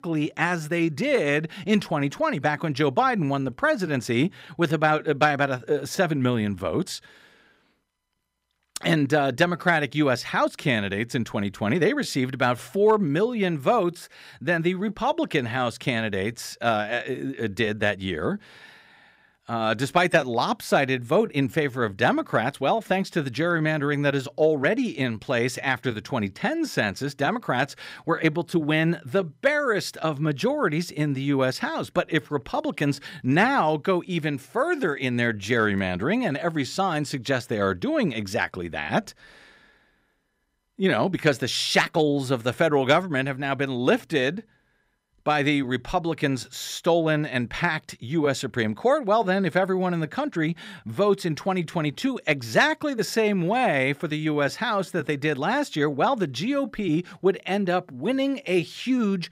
as they did in 2020, back when Joe Biden won the presidency with about by about a, a seven million votes, and uh, Democratic U.S. House candidates in 2020 they received about four million votes than the Republican House candidates uh, did that year. Uh, despite that lopsided vote in favor of Democrats, well, thanks to the gerrymandering that is already in place after the 2010 census, Democrats were able to win the barest of majorities in the U.S. House. But if Republicans now go even further in their gerrymandering, and every sign suggests they are doing exactly that, you know, because the shackles of the federal government have now been lifted. By the Republicans' stolen and packed U.S. Supreme Court, well, then, if everyone in the country votes in 2022 exactly the same way for the U.S. House that they did last year, well, the GOP would end up winning a huge